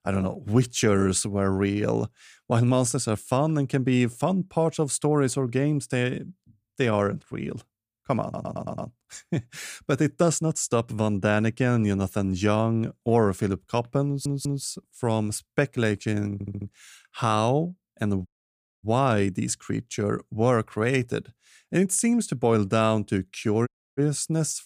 know, witchers were real. While monsters are fun and can be fun parts of stories or games, they, they aren't real come on but it does not stop van Däniken, jonathan young or philip coppens from speculating how and why these creatures were created and it seems to boil down to curiousness